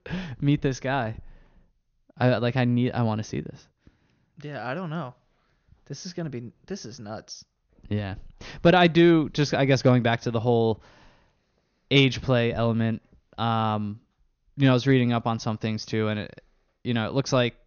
meet this guy i like i need i want to see this yeah, I don't know. This is going to be this is nuts. Yeah. But I do just I guess going back to the whole age play element um you know I was reading up on some things too and it, you know it looks like